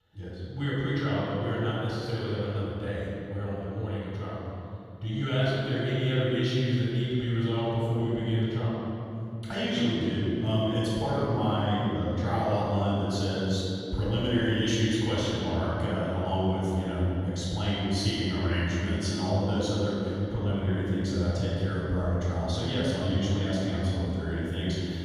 yes we are pre-trial but we are not necessarily on another day we're on the morning of trial do you ask if there are any other issues that need to be resolved before we begin the trial i usually do um, it's part of my uh, trial outline that says Preliminary issues, question mark, uh, along with, you know, explain seating arrangements and all of those other preliminary things that I take care of prior to trial. So, yes, I'll usually ask counsel if there are any things,